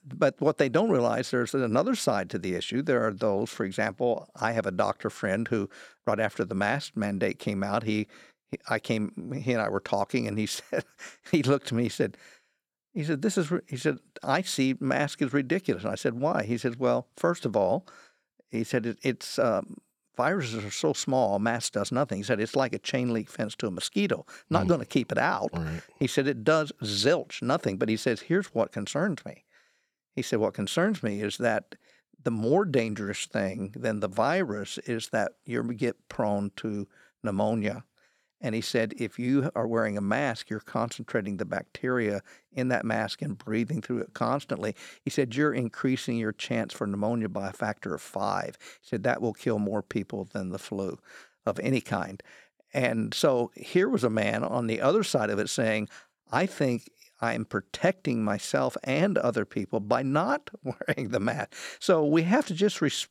but what they don't realize there's another side to the issue there are those for example i have a doctor friend who right after the mask mandate came out he, he i came he and i were talking and he said he looked at me he said he said this is he said i see mask is ridiculous and i said why he said well first of all he said it, it's um, Viruses are so small; mass does nothing. He said it's like a chain link fence to a mosquito. Not mm. going to keep it out. Right. He said it does zilch, nothing. But he says here's what concerns me. He said what concerns me is that the more dangerous thing than the virus is that you get prone to pneumonia. And he said, if you are wearing a mask, you're concentrating the bacteria in that mask and breathing through it constantly. He said, you're increasing your chance for pneumonia by a factor of five. He said, that will kill more people than the flu of any kind. And so here was a man on the other side of it saying, I think I'm protecting myself and other people by not wearing the mask. So we have to just